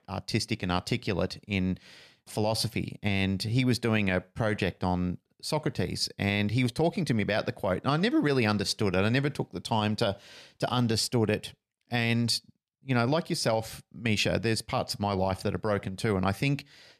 artistic and articulate in philosophy. And he was doing a project on. Socrates and he was talking to me about the quote. And I never really understood it. I never took the time to to understood it. And, you know, like yourself, Misha, there's parts of my life that are broken too. And I think